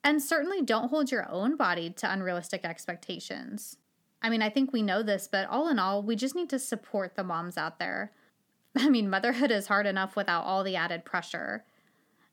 And certainly don't hold your own body to unrealistic expectations. I mean, I think we know this, but all in all, we just need to support the moms out there. I mean, motherhood is hard enough without all the added pressure.